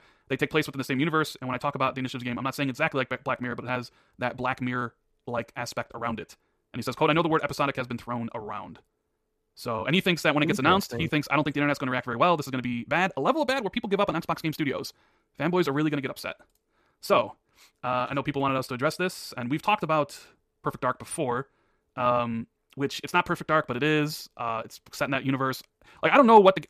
They take place within the same universe. And when I talk about the Initiatives game, I'm not saying exactly like Black Mirror, but it has that Black Mirror-like aspect around it. And he says, quote, I know the word episodic has been thrown around. So and he thinks that when it gets it's announced, insane. he thinks I don't think the internet's going to react very well. This is going to be bad—a level of bad where people give up on Xbox Game Studios. Fanboys are really going to get upset. So uh, I know people wanted us to address this, and we've talked about Perfect Dark before, um, which it's not Perfect Dark, but it is. Uh, it's set in that universe. Like I don't know what the